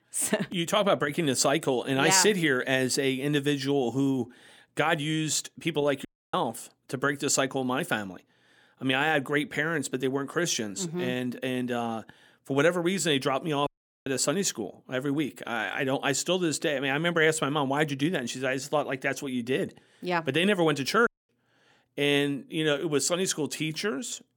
you talk about breaking the cycle and yeah. I sit here as a individual who God used people like yourself to break the cycle in my family. I mean I had great parents but they weren't Christians mm-hmm. and and uh for whatever reason, they dropped me off at a Sunday school every week. I, I don't. I still to this day. I mean, I remember I asked my mom, "Why did you do that?" And she said, "I just thought like that's what you did." Yeah. But they never went to church, and you know, it was Sunday school teachers,